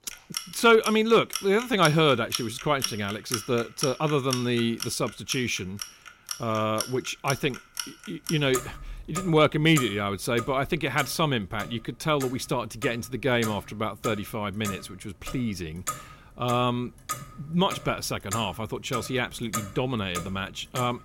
so i mean look the other thing i heard actually which is quite interesting alex is that uh, other than the the substitution uh which i think you, you know it didn't work immediately i would say but i think it had some impact you could tell that we started to get into the game after about 35 minutes which was pleasing um much better second half i thought chelsea absolutely dominated the match um